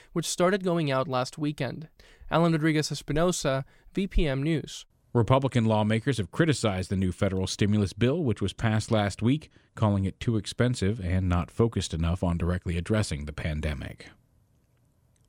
which started going out last weekend. Alan Rodriguez Espinosa, VPM News. Republican lawmakers have criticized the new federal stimulus bill, which was passed last week, calling it too expensive and not focused enough on directly addressing the pandemic.